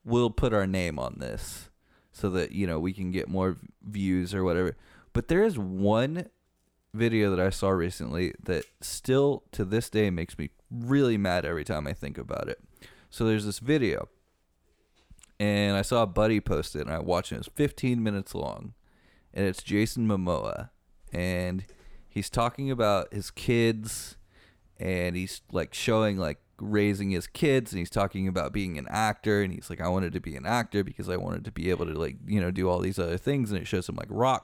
we'll put our name on this so that you know we can get more views or whatever but there is one video that I saw recently that still to this day makes me really mad every time I think about it. So there's this video and I saw a buddy posted it and I watched it. it was fifteen minutes long and it's Jason Momoa. And he's talking about his kids and he's like showing like raising his kids and he's talking about being an actor and he's like I wanted to be an actor because I wanted to be able to like, you know, do all these other things and it shows him like rock